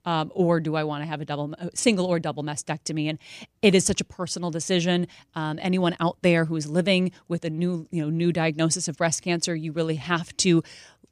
um, or do I want to have a double, a single or double mastectomy? And it is such a personal decision. Um, anyone out there who is living with a new you know new diagnosis of breast cancer you really have to